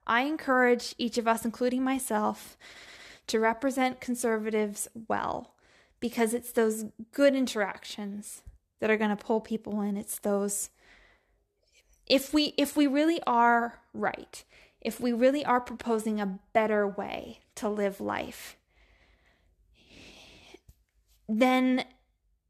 i encourage each of us including myself to represent conservatives well because it's those good interactions that are going to pull people in it's those if we if we really are right if we really are proposing a better way to live life then